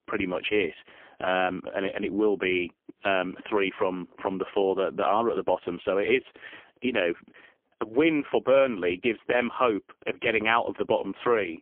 pretty much it. Um, and, it and it will be um, three from, from the four that, that are at the bottom. so it is, you know, a win for burnley gives them hope of getting out of the bottom three